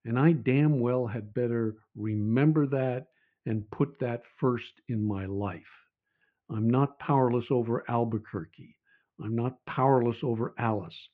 And I damn well had better remember that and put that first in my life. I'm not powerless over Albuquerque. I'm not powerless over Alice.